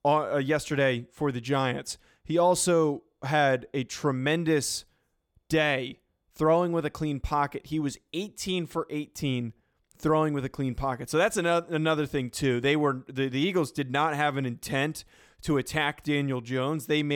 yesterday for the Giants. He also had a tremendous day throwing with a clean pocket he was 18 for 18 throwing with a clean pocket so that's another thing too they were the, the eagles did not have an intent to attack daniel jones they